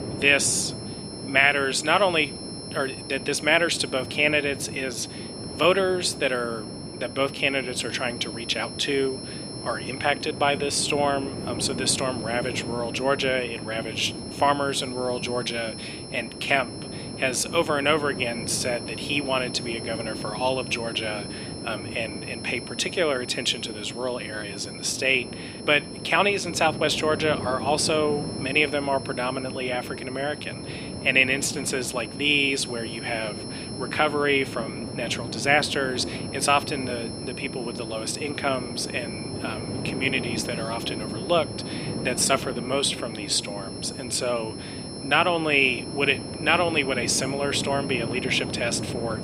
this matters not only or that this matters to both candidates is voters that are that both candidates are trying to reach out to are impacted by this storm um, so this storm ravaged rural georgia it ravaged farmers in rural georgia and kemp has over and over again said that he wanted to be a governor for all of Georgia um, and, and pay particular attention to those rural areas in the state. But counties in Southwest Georgia are also, many of them are predominantly African American. And in instances like these, where you have recovery from natural disasters, it's often the, the people with the lowest incomes and um, communities that are often overlooked that suffer the most from these storms. And so not only would it not only would a similar storm be a leadership test for